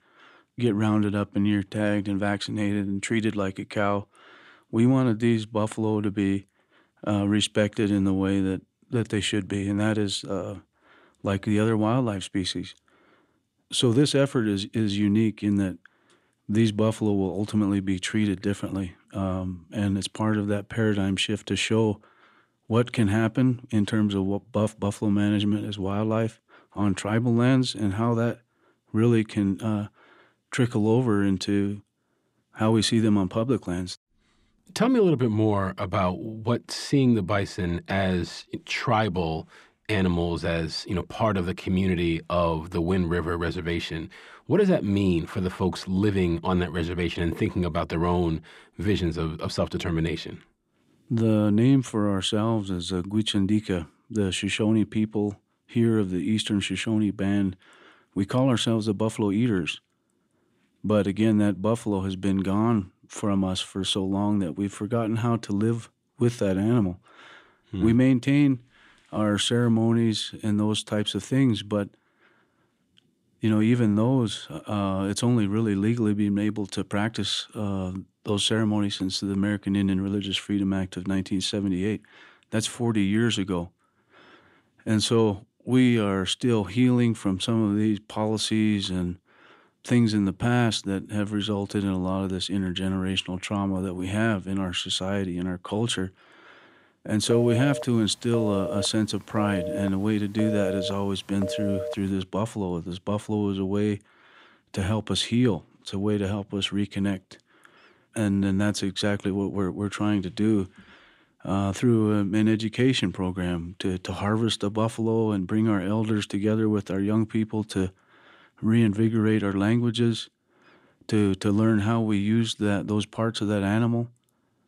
get rounded up and you're tagged and vaccinated and treated like a cow. We wanted these buffalo to be uh, respected in the way that, that they should be, and that is uh, like the other wildlife species. So this effort is is unique in that these buffalo will ultimately be treated differently um, and it's part of that paradigm shift to show what can happen in terms of what buff buffalo management as wildlife on tribal lands and how that really can uh, trickle over into how we see them on public lands tell me a little bit more about what seeing the bison as tribal Animals as you know part of the community of the Wind River Reservation. What does that mean for the folks living on that reservation and thinking about their own visions of, of self-determination? The name for ourselves is Guichandika, the Shoshone people here of the Eastern Shoshone band. We call ourselves the Buffalo Eaters, but again, that buffalo has been gone from us for so long that we've forgotten how to live with that animal. Hmm. We maintain. Our ceremonies and those types of things, but you know, even those, uh, it's only really legally been able to practice uh, those ceremonies since the American Indian Religious Freedom Act of 1978. That's 40 years ago, and so we are still healing from some of these policies and things in the past that have resulted in a lot of this intergenerational trauma that we have in our society in our culture. And so we have to instill a, a sense of pride, and a way to do that has always been through through this buffalo. This buffalo is a way to help us heal. It's a way to help us reconnect, and and that's exactly what we're, we're trying to do uh, through a, an education program to to harvest a buffalo and bring our elders together with our young people to reinvigorate our languages, to to learn how we use that those parts of that animal,